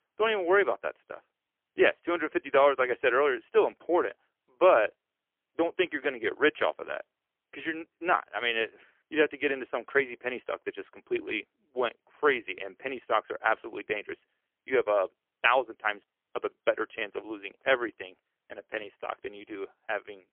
Don't even worry about that stuff. Yes, two hundred fifty dollars, like I said earlier, it's still important, but don't think you're going to get rich off of that because you're not. I mean, it, you have to get into some crazy penny stock that just completely went crazy, and penny stocks are absolutely dangerous. You have a thousand times of a better chance of losing everything in a penny stock than you do having